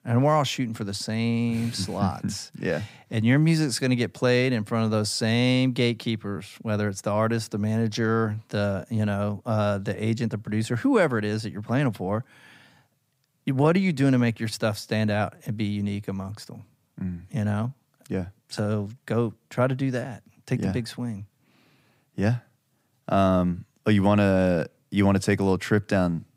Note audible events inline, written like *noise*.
and we're all shooting for the same *laughs* slots. Yeah. And your music's going to get played in front of those same gatekeepers, whether it's the artist, the manager, the you know, uh, the agent, the producer, whoever it is that you're playing them for. What are you doing to make your stuff stand out and be unique amongst them? Mm. You know. Yeah. So go try to do that. Take yeah. the big swing. Yeah. Um. Oh, you wanna you wanna take a little trip down